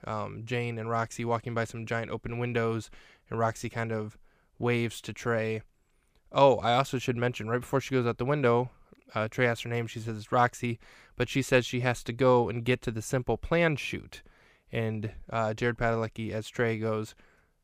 um, jane and roxy walking by some giant open windows and roxy kind of waves to trey oh i also should mention right before she goes out the window uh, trey asks her name she says it's roxy but she says she has to go and get to the simple plan shoot and uh, jared padalecki as trey goes